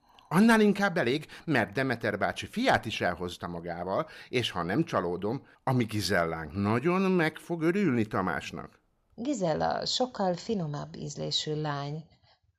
Annál inkább elég, mert Demeter bácsi fiát is elhozta magával, és ha nem csalódom, ami Gizellánk, nagyon meg fog örülni Tamásnak. Gizella, sokkal finomabb ízlésű lány,